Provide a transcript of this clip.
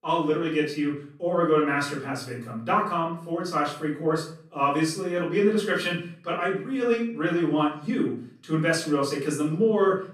I'll literally get to you or go to masterpassiveincome.com forward slash free course. Obviously, it'll be in the description, but I really, really want you to invest in real estate because the more